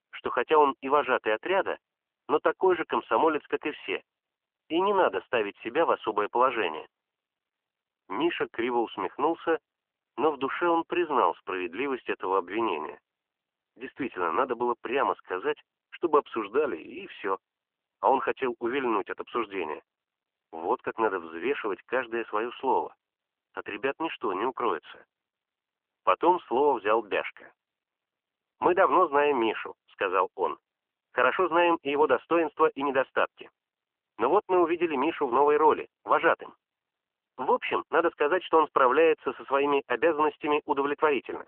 что хотя он и вожатый отряда, но такой же комсомолец, как и все, и не надо ставить себя в особое положение. Миша криво усмехнулся, но в душе он признал справедливость этого обвинения. Действительно, надо было прямо сказать, чтобы обсуждали, и все. А он хотел увильнуть от обсуждения. Вот как надо взвешивать каждое свое слово. От ребят ничто не укроется. Потом слово взял Бяшка. «Мы давно знаем Мишу», — сказал он. «Хорошо знаем и его достоинства, и недостатки. Но вот мы увидели Мишу в новой роли, вожатым. В общем, надо сказать, что он справляется со своими обязанностями удовлетворительно.